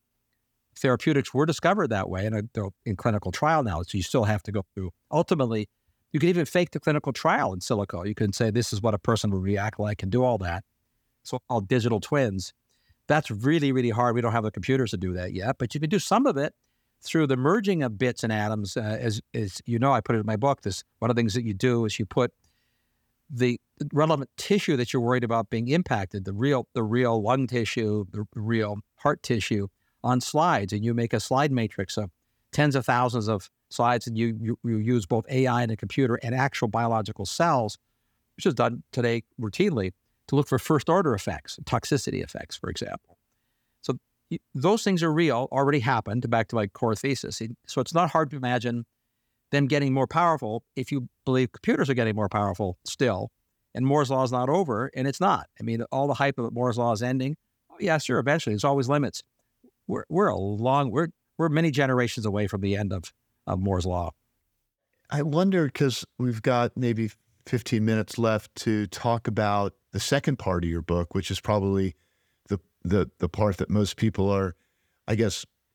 therapeutics were discovered that way and they're in clinical trial now so you still have to go through ultimately you can even fake the clinical trial in silico you can say this is what a person would react like and do all that so all digital twins that's really really hard we don't have the computers to do that yet but you can do some of it through the merging of bits and atoms uh, as, as you know i put it in my book this one of the things that you do is you put the relevant tissue that you're worried about being impacted the real, the real lung tissue the r- real heart tissue on slides and you make a slide matrix of tens of thousands of slides and you, you, you use both ai and a computer and actual biological cells which is done today routinely to look for first order effects toxicity effects for example those things are real. Already happened. Back to my core thesis. So it's not hard to imagine them getting more powerful. If you believe computers are getting more powerful still, and Moore's law is not over, and it's not. I mean, all the hype of Moore's law is ending. Oh yeah, sure. Eventually, there's always limits. We're we're a long, we're we're many generations away from the end of, of Moore's law. I wonder because we've got maybe fifteen minutes left to talk about the second part of your book, which is probably. The, the part that most people are I guess